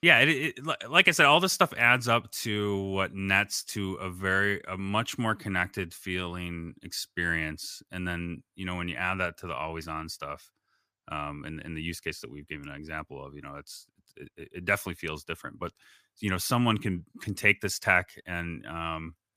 Yeah, it, it, like I said, all this stuff adds up to what nets to a very a much more connected feeling experience. And then you know, when you add that to the always-on stuff um, and, and the use case that we've given an example of, you know, it's it, it definitely feels different, but you know someone can can take this tech and um